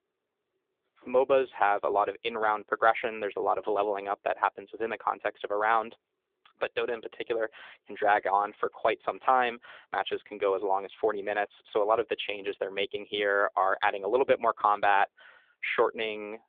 MOBAs have a lot of in round progression. There's a lot of leveling up that happens within the context of a round. But Dota in particular can drag on for quite some time. Matches can go as long as forty minutes. So a lot of the changes they're making here are adding a little bit more combat. Shortening